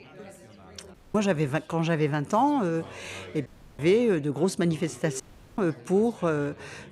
moi, j'avais, quand j'avais 20 ans, euh, eh bien, avait de grosses manifestations pour euh,